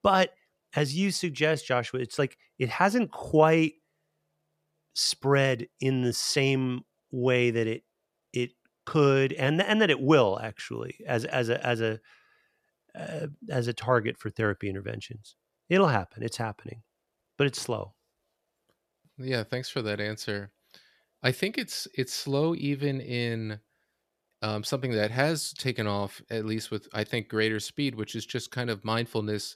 but as you suggest joshua it's like it hasn't quite spread in the same way that it it could and, and that it will actually as as a as a uh, as a target for therapy interventions it'll happen it's happening but it's slow yeah thanks for that answer i think it's it's slow even in um, something that has taken off at least with i think greater speed which is just kind of mindfulness